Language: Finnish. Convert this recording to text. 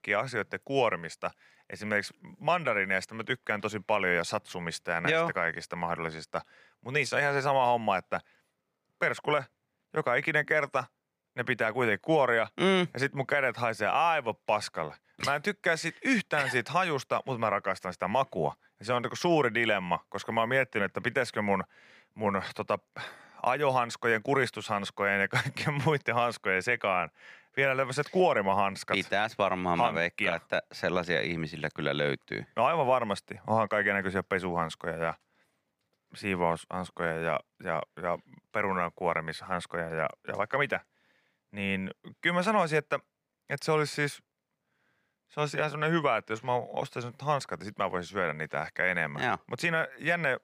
asioiden kuormista. Esimerkiksi mandarineista mä tykkään tosi paljon ja satsumista ja näistä Joo. kaikista mahdollisista. Mutta niissä on ihan se sama homma, että perskule joka ikinen kerta ne pitää kuitenkin kuoria mm. ja sitten mun kädet haisee aivan paskalle. Mä en tykkää sit yhtään siitä hajusta, mutta mä rakastan sitä makua. Ja se on suuri dilemma, koska mä oon miettinyt, että pitäisikö mun, mun tota, ajohanskojen, kuristushanskojen ja kaikkien muiden hanskojen sekaan. Vielä löyväiset kuorimahanskat. Pitäisi varmaan Hanskia. mä veikka, että sellaisia ihmisillä kyllä löytyy. No aivan varmasti. Onhan kaiken näköisiä pesuhanskoja ja siivoushanskoja ja, ja, ja, ja ja, vaikka mitä. Niin kyllä mä sanoisin, että, että se olisi siis, se olisi ihan semmoinen hyvä, että jos mä ostaisin nyt hanskat, niin sitten mä voisin syödä niitä ehkä enemmän. Mutta siinä on jänne,